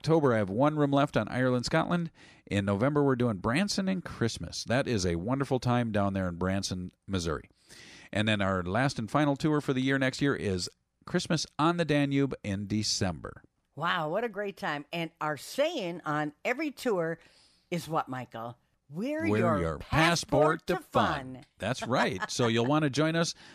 I have one room left on Ireland, Scotland. In November, we're doing Branson and Christmas. That is a wonderful time down there in Branson, Missouri. And then our last and final tour for the year next year is Christmas on the Danube in December. Wow, what a great time. And our saying on every tour is what, Michael? We're, We're your Passport, passport to, fun. to Fun. That's right. so you'll want to join us.